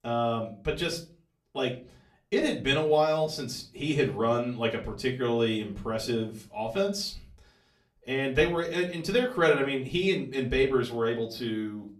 but just like it had been a while since he had run like a particularly impressive offense and they were, and to their credit, I mean, he and, and Babers were able to